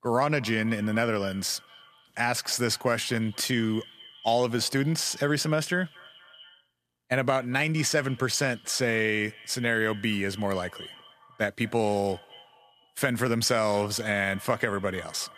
Ronijn in the Netherlands asks this question to all of his students every semester, and about 97% say scenario B is more likely—that people fend for themselves and fuck everybody else.